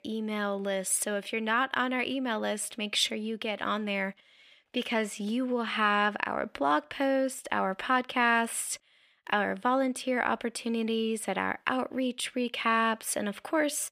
email list. So, if you're not on our email list, make sure you get on there because you will have our blog post, our podcast. Our volunteer opportunities, at our outreach recaps, and of course,